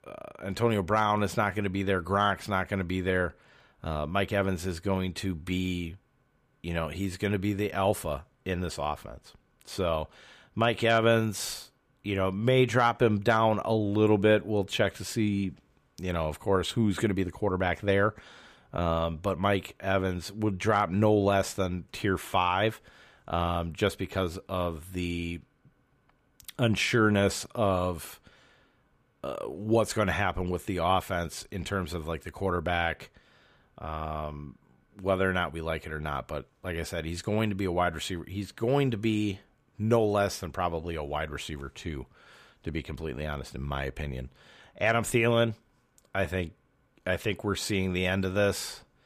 uh, uh, Antonio Brown is not going to be there. Gronk's not going to be there. Uh, Mike Evans is going to be, you know, he's going to be the alpha in this offense. So, Mike Evans, you know, may drop him down a little bit. We'll check to see, you know, of course, who's going to be the quarterback there. Um, but Mike Evans would drop no less than tier five um, just because of the unsureness of uh, what's going to happen with the offense in terms of like the quarterback, um, whether or not we like it or not. But like I said, he's going to be a wide receiver. He's going to be no less than probably a wide receiver, too, to be completely honest, in my opinion. Adam Thielen, I think. I think we're seeing the end of this. Uh,